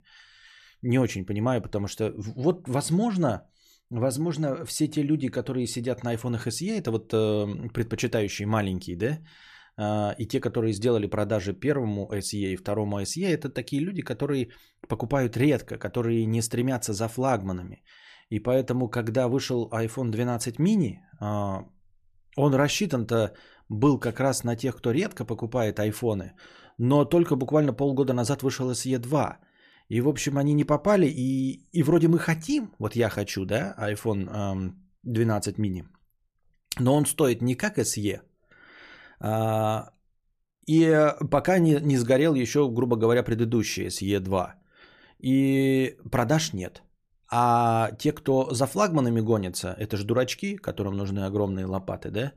Не очень понимаю, потому что вот возможно, возможно, все те люди, которые сидят на айфонах SE, это вот предпочитающие маленькие, да? И те, которые сделали продажи первому SE и второму SE, это такие люди, которые покупают редко, которые не стремятся за флагманами. И поэтому, когда вышел iPhone 12 Mini, он рассчитан-то был как раз на тех, кто редко покупает iPhone. Но только буквально полгода назад вышел SE 2. И, в общем, они не попали. И, и вроде мы хотим, вот я хочу, да, iPhone 12 Mini. Но он стоит не как SE. Uh, и пока не, не сгорел еще, грубо говоря, предыдущий СЕ-2, и продаж нет. А те, кто за флагманами гонится, это же дурачки, которым нужны огромные лопаты, да?